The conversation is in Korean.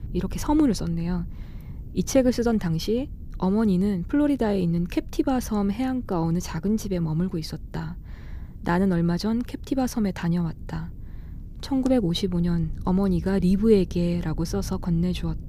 이렇게 서문을 썼네요. 이 책을 쓰던 당시 어머니는 플로리다에 있는 캡티바 섬 해안가 어느 작은 집에 머물고 있었다. 나는 얼마 전 캡티바 섬에 다녀왔다. 1955년 어머니가 리브에게라고 써서